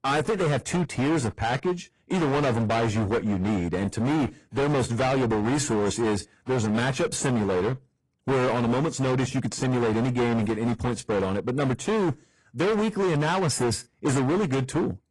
I think they have two tiers of package. Either one of them buys you what you need. And to me, their most valuable resource is there's a matchup simulator where, on a moment's notice, you could simulate any game and get any point spread on it. But number two, their weekly analysis is a really good tool.